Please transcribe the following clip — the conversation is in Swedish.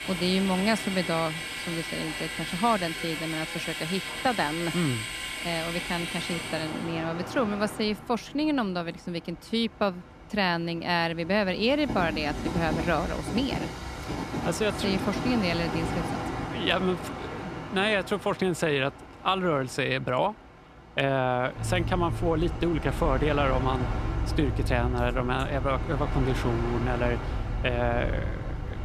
Och Det är ju många som idag, som du säger, inte kanske har den tiden, men att försöka hitta den. Mm. Eh, och Vi kan kanske hitta den mer än vad vi tror, men vad säger forskningen om då? Liksom vilken typ av träning är vi behöver? Är det bara det att vi behöver röra oss mer? Alltså jag säger tro... forskningen det eller är det din slutsats? Ja, men, nej, jag tror forskningen säger att all rörelse är bra. Eh, sen kan man få lite olika fördelar om man styrketränar eller om man övar kondition eller eh,